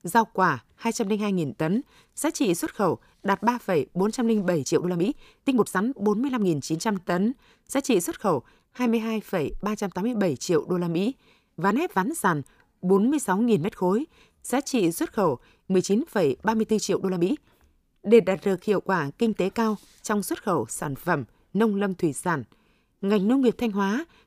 rau quả 202.000 tấn, giá trị xuất khẩu đạt 3,407 triệu đô la Mỹ, tinh bột sắn 45.900 tấn, giá trị xuất khẩu 22,387 triệu đô la Mỹ, ván ép ván sàn 46.000 mét khối, giá trị xuất khẩu 19,34 triệu đô la Mỹ. Để đạt được hiệu quả kinh tế cao trong xuất khẩu sản phẩm nông lâm thủy sản, ngành nông nghiệp Thanh Hóa